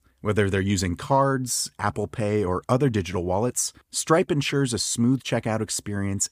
Whether they're using cards, Apple Pay, or other digital wallets, Stripe ensures a smooth checkout experience